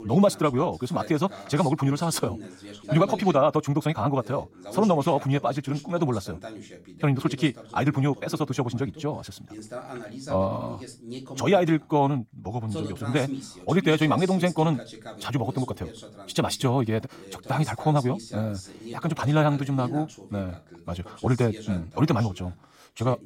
너무 맛있더라고요. 그래서 마트에서 제가 먹을 분유를 사왔어요. 분유가 커피보다 더 중독성이 강한 것 같아요. 서른 넘어서 분유에 빠질 줄은 꿈에도 몰랐어요. 현우님도 솔직히 아이들 분유 뺏어서 드셔보신 적 있죠? 하셨습니다. 어... 저희 아이들 거는 먹어본 적이 없어요. 근데 어릴 때 저희 막내 동생 거는 자주 먹었던 것 같아요. 진짜 맛있죠. 이게 적당히 달콤하고요. 예, 약간 좀 바닐라 향도 좀 나고, 네. 맞아요. 어릴 때, 음, 어릴 때 많이 먹었죠. 제가